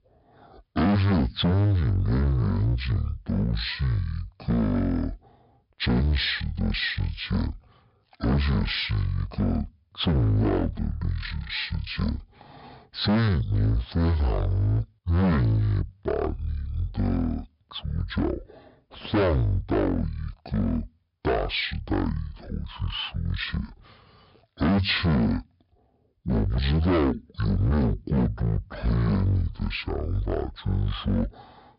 而且中景跟远景都是一个真实的事件，而且是一个重要的历史事件，所以您非常愿意把您的主角放到一个大时代里头去书写。而且我不知道有没有过度推演你的想法，就是说